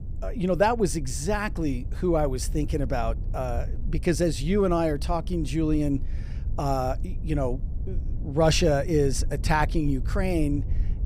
you know that was exactly who I was thinking about uh, because as you and I are talking, Julian, uh, you know, Russia is attacking Ukraine